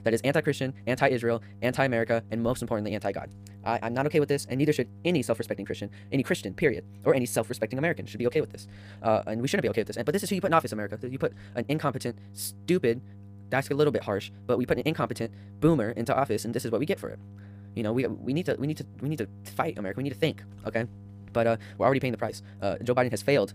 that is anti-Christian, anti-Israel, anti-America, and most importantly, anti-God. I I'm not okay with this, and neither should. Any self-respecting Christian, any Christian, period, or any self-respecting American should be okay with this, uh, and we shouldn't be okay with this. And, but this is who you put in office, America. You put an incompetent, stupid—that's a little bit harsh—but we put an incompetent boomer into office, and this is what we get for it. You know, we we need to we need to we need to fight America. We need to think. Okay. But uh, we're already paying the price. Uh, Joe Biden has failed